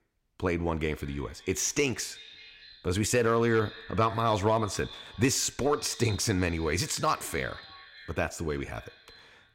played one game for the US. It stinks. But as we said earlier about Miles Robinson, this sport stinks in many ways. It's not fair, but that's the way we have it.